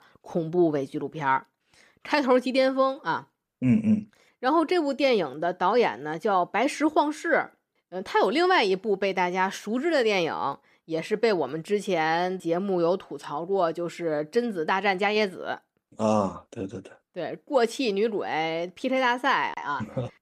恐怖伪纪录片。开头即巅峰啊！嗯嗯。然后这部电影的导演呢叫白石晃士。嗯，他有另外一部被大家熟知的电影，也是被我们之前节目有吐槽过，就是《贞子大战家椰子》啊，oh, 对对对，对过气女鬼 PK 大赛啊。